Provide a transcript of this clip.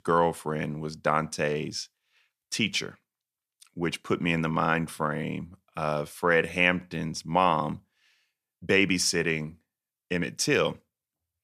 girlfriend was Dante's teacher, which put me in the mind frame of Fred Hampton's mom babysitting Emmett Till.